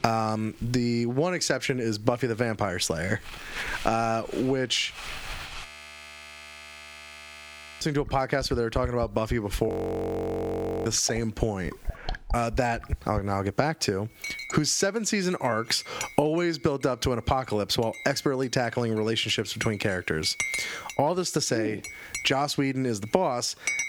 Um, the one exception is Buffy the Vampire Slayer, uh, which. listening to a podcast where they were talking about Buffy before, the same point uh, that I'll now I'll get back to. Whose seven season arcs always built up to an apocalypse while expertly tackling relationships between characters. All this to say, Ooh. Joss Whedon is the boss,